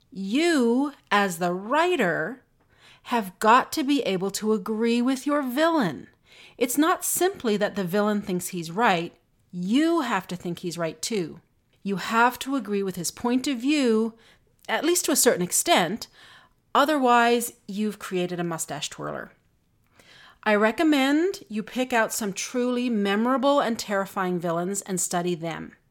you, as the writer, have got to be able to agree with your villain. It's not simply that the villain thinks he's right. You have to think he's right too. You have to agree with his point of view, at least to a certain extent. Otherwise, you've created a mustache twirler. I recommend you pick out some truly memorable and terrifying villains and study them.